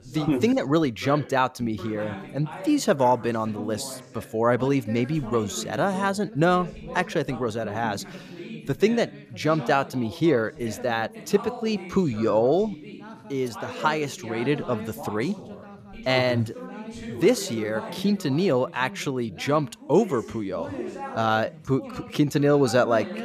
the hmm. thing that really jumped out to me here, and these have all been on the list before, I believe. Maybe Rosetta hasn't. No, actually, I think Rosetta has. The thing that jumped out to me here is that typically Puyol is the highest rated of the three. And mm-hmm. this year, Quintanil actually jumped over Puyol. Uh, P- Quintanil was at like